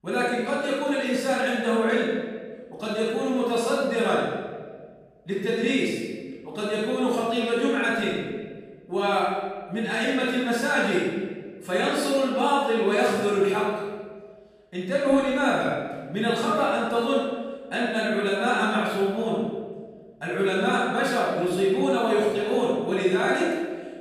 ولكن قد يكون الانسان عنده علم وقد يكون متصدرا للتدريس وقد يكون خطيب جمعة ومن ائمة المساجد فينصر الباطل ويخذل الحق انتبهوا لماذا؟ من الخطأ ان تظن ان العلماء معصومون العلماء بشر يصيبون ويخطئون ولذلك